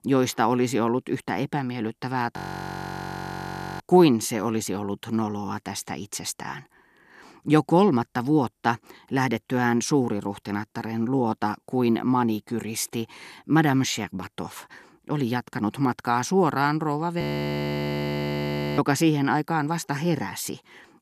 joista olisi ollut yhtä epämiellyttävää tavata kuin se olisi ollut noloa tästä itsestään. Jo kolmatta vuotta lähdettyään suuri ruhtinattaren luota kuin manikyristi Madame Sherbatov oli jatkanut matkaa suoraan Rova Verderäänin joka siihen aikaan vasta heräsi,